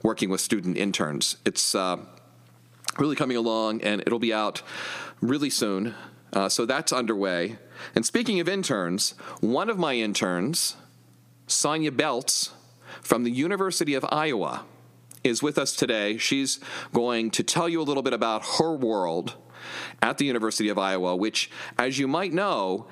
working with student interns. It's uh, really coming along, and it'll be out really soon. Uh, so that's underway. And speaking of interns, one of my interns, Sonia Belts from the University of Iowa, is with us today. She's going to tell you a little bit about her world at the University of Iowa, which, as you might know,